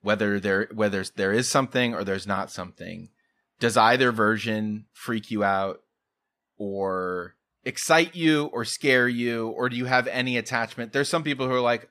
whether there whether there is something or there's not something? Does either version freak you out or excite you or scare you or do you have any attachment? There's some people who are like,